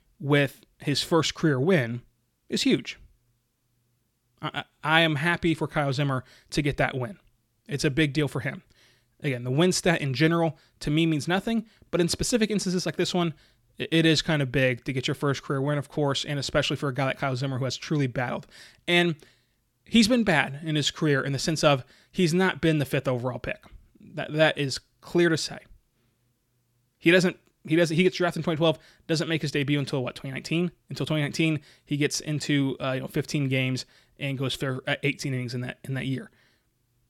With his first career win is huge. I, I am happy for Kyle Zimmer to get that win. It's a big deal for him. Again, the win stat in general to me means nothing, but in specific instances like this one, it is kind of big to get your first career win, of course, and especially for a guy like Kyle Zimmer who has truly battled. And he's been bad in his career in the sense of he's not been the fifth overall pick. That, that is clear to say. He doesn't. He, does, he gets drafted in 2012, doesn't make his debut until what, 2019? Until 2019, he gets into uh, you know, 15 games and goes for 18 innings in that, in that year.